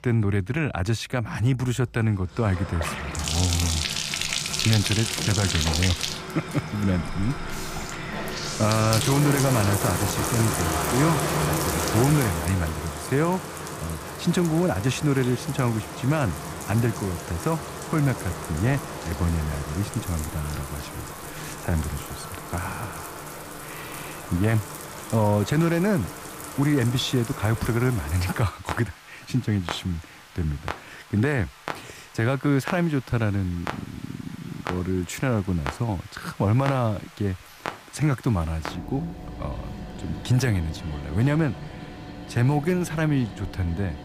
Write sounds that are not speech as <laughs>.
노래들을 아저씨가 많이 부르셨다는 것도 알게 되었습니다. 오 김현철의 재발견이네요 <laughs> 이분한테는 아, 좋은 노래가 많아서 아저씨 팬이 되었고요 앞으로도 좋은 노래 많이 만들어 주세요. 아, 신청곡은 아저씨 노래를 신청하고 싶지만 안될것 같아서 폴맥 같은 예의 에버니의 나이보리 신청합니다라고 하시면서 사연 보내주셨습니다. 아 이게 예. 어, 제 노래는 우리 MBC에도 가요 프로그램 많으니까 거기다 신청해 주시면 됩니다. 근데 제가 그 사람이 좋다라는 거를 출연하고 나서 참 얼마나 이게 생각도 많아지고 어좀 긴장했는지 몰라요. 왜냐하면 제목은 사람이 좋다는데